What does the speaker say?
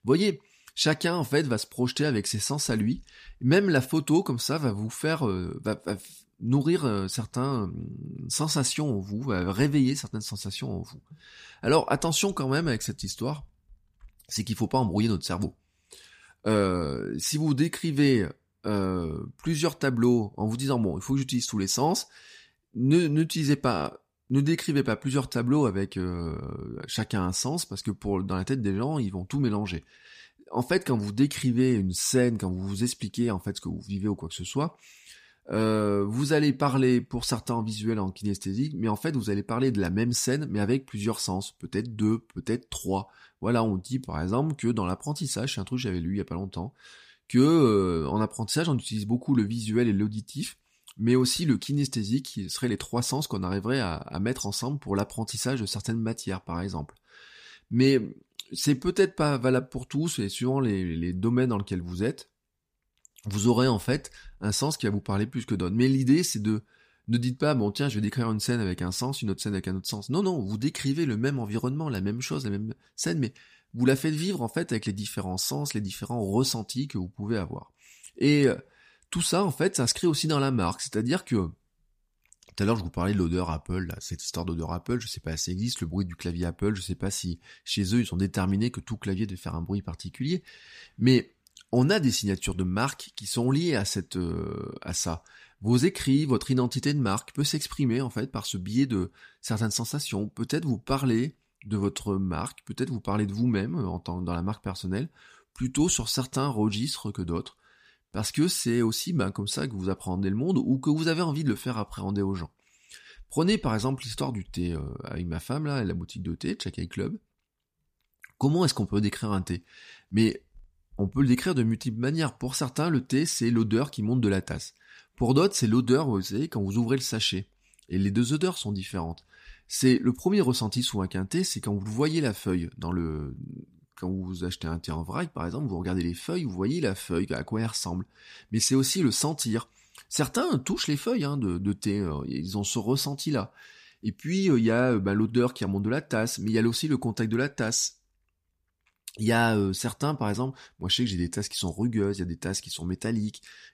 voyez, chacun en fait va se projeter avec ses sens à lui. Même la photo, comme ça, va vous faire. va va nourrir certaines sensations en vous, va réveiller certaines sensations en vous. Alors, attention quand même avec cette histoire, c'est qu'il ne faut pas embrouiller notre cerveau. Euh, Si vous décrivez. Euh, plusieurs tableaux en vous disant bon il faut que j'utilise tous les sens ne, n'utilisez pas ne décrivez pas plusieurs tableaux avec euh, chacun un sens parce que pour, dans la tête des gens ils vont tout mélanger en fait quand vous décrivez une scène quand vous vous expliquez en fait ce que vous vivez ou quoi que ce soit euh, vous allez parler pour certains en visuel en kinesthésique mais en fait vous allez parler de la même scène mais avec plusieurs sens peut-être deux peut-être trois voilà on dit par exemple que dans l'apprentissage c'est un truc que j'avais lu il n'y a pas longtemps que euh, en apprentissage on utilise beaucoup le visuel et l'auditif, mais aussi le kinesthésique, qui seraient les trois sens qu'on arriverait à, à mettre ensemble pour l'apprentissage de certaines matières, par exemple. Mais c'est peut-être pas valable pour tous, et suivant les, les domaines dans lesquels vous êtes, vous aurez en fait un sens qui va vous parler plus que d'autres. Mais l'idée c'est de ne dites pas, bon tiens, je vais décrire une scène avec un sens, une autre scène avec un autre sens. Non, non, vous décrivez le même environnement, la même chose, la même scène, mais. Vous la faites vivre en fait avec les différents sens, les différents ressentis que vous pouvez avoir. Et tout ça en fait s'inscrit aussi dans la marque, c'est-à-dire que tout à l'heure je vous parlais de l'odeur Apple, cette histoire d'odeur Apple, je ne sais pas si ça existe, le bruit du clavier Apple, je ne sais pas si chez eux ils sont déterminés que tout clavier devait faire un bruit particulier. Mais on a des signatures de marque qui sont liées à cette à ça. Vos écrits, votre identité de marque peut s'exprimer en fait par ce biais de certaines sensations. Peut-être vous parlez de votre marque, peut-être vous parlez de vous-même en tant, dans la marque personnelle, plutôt sur certains registres que d'autres. Parce que c'est aussi ben, comme ça que vous appréhendez le monde ou que vous avez envie de le faire appréhender aux gens. Prenez par exemple l'histoire du thé euh, avec ma femme, là, et la boutique de thé, Eye Club. Comment est-ce qu'on peut décrire un thé Mais on peut le décrire de multiples manières. Pour certains, le thé, c'est l'odeur qui monte de la tasse. Pour d'autres, c'est l'odeur, vous savez, quand vous ouvrez le sachet. Et les deux odeurs sont différentes. C'est le premier ressenti sous un quinté, c'est quand vous voyez la feuille dans le quand vous achetez un thé en vrac, par exemple, vous regardez les feuilles, vous voyez la feuille à quoi elle ressemble. Mais c'est aussi le sentir. Certains touchent les feuilles hein, de de thé, ils ont ce ressenti-là. Et puis il y a ben, l'odeur qui remonte de la tasse, mais il y a aussi le contact de la tasse. Il y a certains par exemple, moi je sais que j'ai des tasses qui sont rugueuses, il y a des tasses qui sont métalliques,